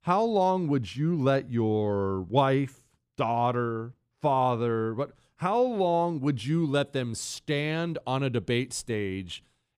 How long would you let your wife, daughter, father, what How long would you let them stand on a debate stage